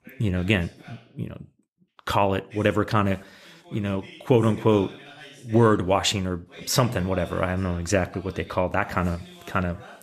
you know, again, you know, call it whatever kind of, you know, quote unquote word washing or something, whatever. I don't know exactly what they call that kind of, kind of